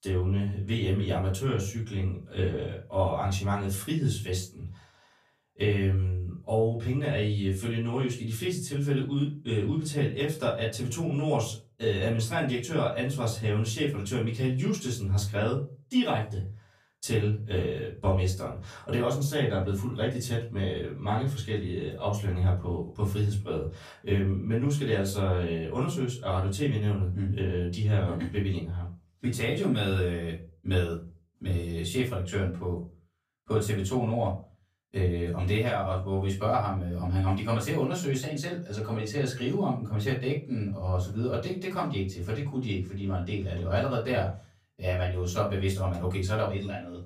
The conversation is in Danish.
VM i amatørcykling og arrangementet Frihedsfesten. og pengene er i følge i de fleste tilfælde udbetalt efter at TV2 Nord's administrerende direktør og ansvarshavende chefredaktør Michael Justesen har skrevet direkte til øh, borgmesteren. Og det er også en sag der er blevet fuldt rigtig tæt med mange forskellige afsløringer her på på frihedsbrevet. Øh, men nu skal det altså øh, undersøges og Radio TV nævnet mm-hmm. øh, de her bevillinger her. Ja. Vi talte jo med øh, med med chefredaktøren på, på TV2 Nord øh, om det her og hvor vi spørger ham øh, om han om de kommer til at undersøge sagen selv, altså kommer de til at skrive om den, kommer de til at dække den og så videre. Og det det kom de ikke til, for det kunne de ikke, fordi de var en del af det, og allerede der. Ja. Ja, er man jo så bevidst om, at okay, så er der jo et eller andet